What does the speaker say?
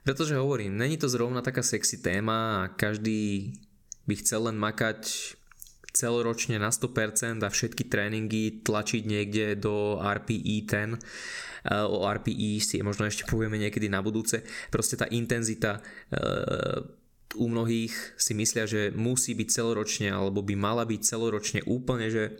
pretože hovorím, není to zrovna taká sexy téma a každý by chcel len makať celoročne na 100% a všetky tréningy tlačiť niekde do RPE 10, o RPE, si možno ešte povieme niekedy na budúce, proste tá intenzita uh, u mnohých si myslia, že musí byť celoročne, alebo by mala byť celoročne úplne, že